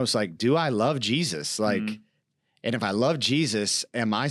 like, do I love Jesus? Like, mm and if i love jesus am i